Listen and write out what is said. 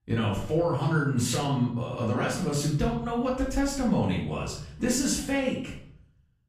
you know, 400 and some uh, the rest of us who don't know what the testimony was. This is fake.